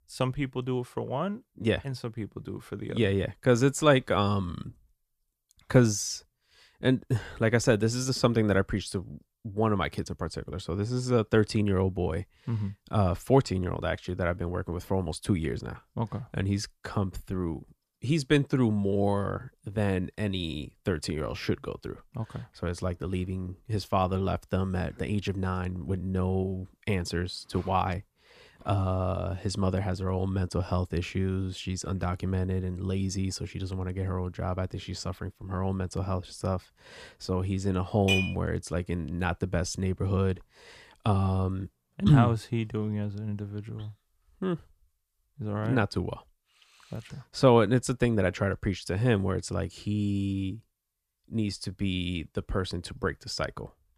Some people do it for one, yeah, and some people do it for the other, yeah, yeah, because it's like, um, because, and like I said, this is something that I preach to one of my kids in particular. So this is a thirteen-year-old boy, mm-hmm. uh, fourteen-year-old actually that I've been working with for almost two years now. Okay, and he's come through. He's been through more than any thirteen-year-old should go through. Okay, so it's like the leaving. His father left them at the age of nine with no answers to why uh his mother has her own mental health issues she's undocumented and lazy so she doesn't want to get her own job i think she's suffering from her own mental health stuff so he's in a home where it's like in not the best neighborhood um and how is he doing as an individual hmm is all right? not too well gotcha. so and it's a thing that i try to preach to him where it's like he needs to be the person to break the cycle